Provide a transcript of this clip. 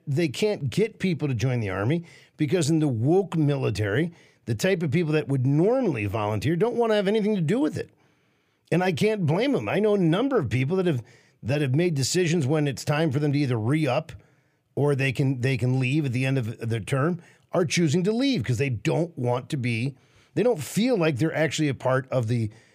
they can't get people to join the Army because in the woke military, the type of people that would normally volunteer don't want to have anything to do with it. And I can't blame them. I know a number of people that have that have made decisions when it's time for them to either re-up or they can they can leave at the end of their term, are choosing to leave because they don't want to be, they don't feel like they're actually a part of the